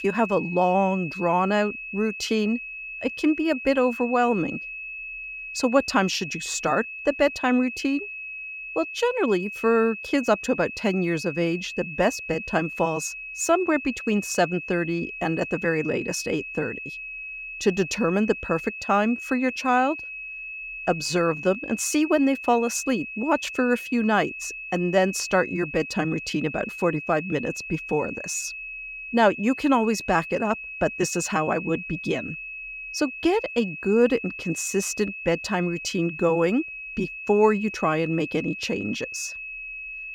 you have a long, drawn out routine, it can be a bit overwhelming. So what time should you start the bedtime routine? Well, generally for kids up to about 10 years of age, the best bedtime falls somewhere between 7:30 and at the very latest 8:30. To determine the perfect time for your child, observe them and see when they fall asleep. Watch for a few nights and then start your bedtime routine about 45 minutes before this. Now, you can always back it up, but this is how I would begin. So get a good and consistent bedtime routine going before you try and make any changes.